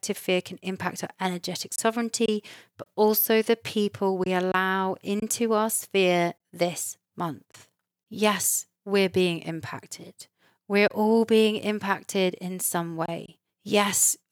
fear can impact our energetic sovereignty, but also the people we allow into our sphere this month. Yes, we're being impacted. We're all being impacted in some way. Yes.